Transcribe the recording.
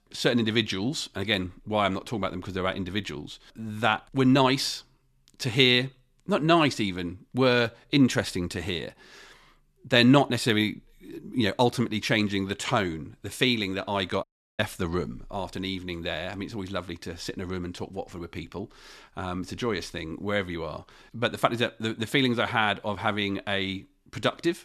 certain individuals, and again, why I'm not talking about them because they're about individuals that were nice to hear, not nice even, were interesting to hear. They're not necessarily, you know, ultimately changing the tone, the feeling that I got left the room after an evening there. I mean, it's always lovely to sit in a room and talk Watford with people. Um, it's a joyous thing wherever you are. But the fact is that the, the feelings I had of having a productive